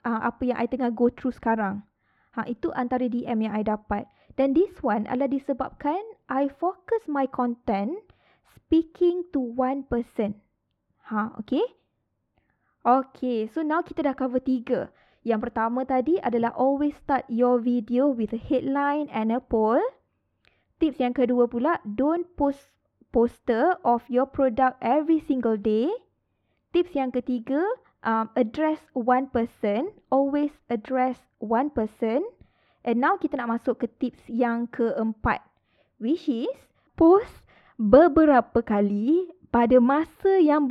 apa yang I tengah go through sekarang. Ha, itu antara DM yang I dapat. Dan this one adalah disebabkan I focus my content speaking to one person. Ha, okay. Okay, so now kita dah cover tiga. Yang pertama tadi adalah always start your video with a headline and a poll. Tips yang kedua pula, don't post poster of your product every single day. Tips yang ketiga, um, address one person, always address one person. And now kita nak masuk ke tips yang keempat, which is post beberapa kali pada masa yang